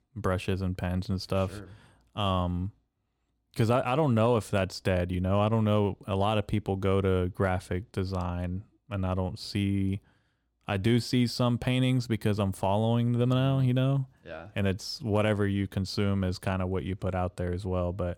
brushes and pens and stuff. Because sure. um, I, I don't know if that's dead, you know? I don't know. A lot of people go to graphic design and I don't see, I do see some paintings because I'm following them now, you know? Yeah. And it's whatever you consume is kind of what you put out there as well, but